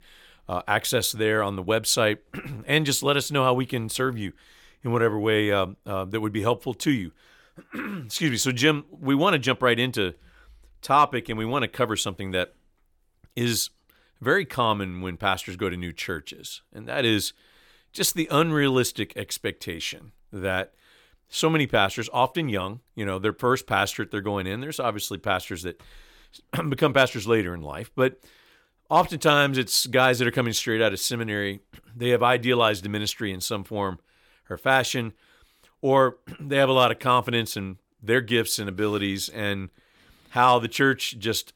uh, access there on the website, and just let us know how we can serve you in whatever way uh, uh, that would be helpful to you. Excuse me. So, Jim, we want to jump right into topic and we want to cover something that is very common when pastors go to new churches, and that is just the unrealistic expectation that so many pastors, often young, you know, their first pastorate they're going in. There's obviously pastors that become pastors later in life, but oftentimes it's guys that are coming straight out of seminary. They have idealized the ministry in some form or fashion, or they have a lot of confidence in their gifts and abilities and how the church just